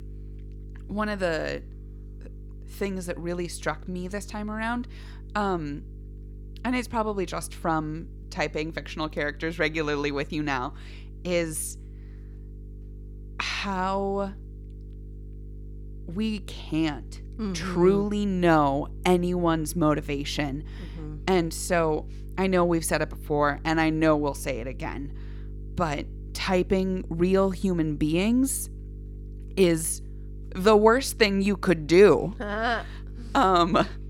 one of the things that really struck me this time around um and it's probably just from typing fictional characters regularly with you now is how we can't mm-hmm. truly know anyone's motivation mm-hmm. and so I know we've said it before and I know we'll say it again, but typing real human beings is the worst thing you could do. um,